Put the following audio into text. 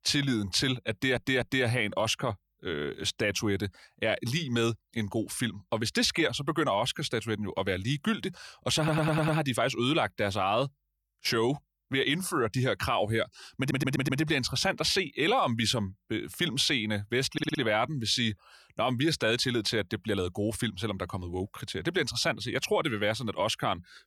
tilliden til, at det at have en Oscar Øh, statuette er lige med en god film. Og hvis det sker, så begynder Oscar statuetten jo at være ligegyldig, og så har de faktisk ødelagt deres eget show ved at indføre de her krav her. Men det bliver interessant at se, eller om vi som øh, filmscene vestlig verden vil sige, at om vi er stadig tillid til, at det bliver lavet gode film, selvom der er kommet woke kriterier. Det bliver interessant at se. Jeg tror, det vil være sådan, at Oscar'en